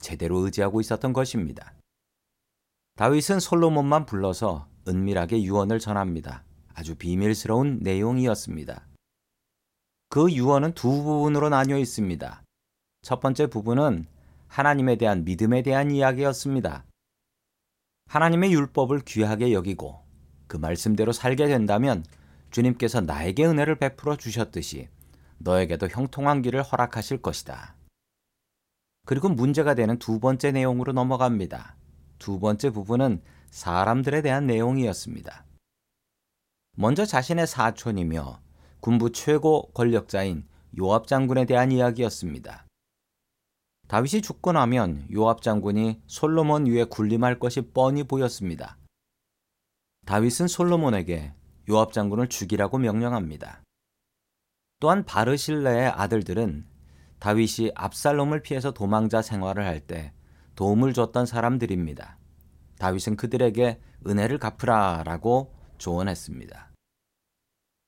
제대로 의지하고 있었던 것입니다. 다윗은 솔로몬만 불러서 은밀하게 유언을 전합니다. 아주 비밀스러운 내용이었습니다. 그 유언은 두 부분으로 나뉘어 있습니다. 첫 번째 부분은 하나님에 대한 믿음에 대한 이야기였습니다. 하나님의 율법을 귀하게 여기고 그 말씀대로 살게 된다면 주님께서 나에게 은혜를 베풀어 주셨듯이 너에게도 형통한 길을 허락하실 것이다. 그리고 문제가 되는 두 번째 내용으로 넘어갑니다. 두 번째 부분은 사람들에 대한 내용이었습니다. 먼저 자신의 사촌이며 군부 최고 권력자인 요합 장군에 대한 이야기였습니다. 다윗이 죽고 나면 요압 장군이 솔로몬 위에 군림할 것이 뻔히 보였습니다. 다윗은 솔로몬에게 요압 장군을 죽이라고 명령합니다. 또한 바르실레의 아들들은 다윗이 압살롬을 피해서 도망자 생활을 할때 도움을 줬던 사람들입니다. 다윗은 그들에게 은혜를 갚으라라고 조언했습니다.